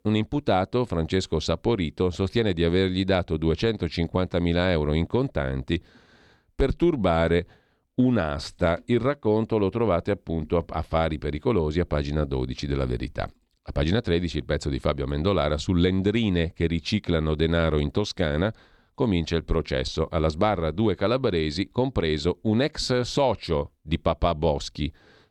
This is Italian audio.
Un imputato, Francesco Saporito, sostiene di avergli dato 250 mila euro in contanti per turbare un'asta. Il racconto lo trovate appunto a Affari Pericolosi a pagina 12 della verità. A pagina 13, il pezzo di Fabio Mendolara sulle lendrine che riciclano denaro in Toscana, comincia il processo. Alla sbarra due calabresi, compreso un ex socio di Papà Boschi,